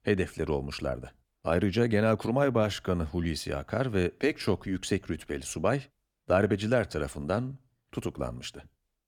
hedefleri olmuşlardı. Ayrıca Genelkurmay Başkanı Hulusi Akar ve pek çok yüksek rütbeli subay darbeciler tarafından tutuklanmıştı.